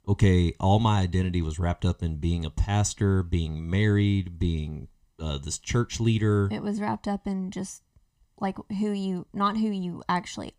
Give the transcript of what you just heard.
okay, all my identity was wrapped up in being a pastor, being married, being, uh, this church leader. It was wrapped up in just like who you, not who you actually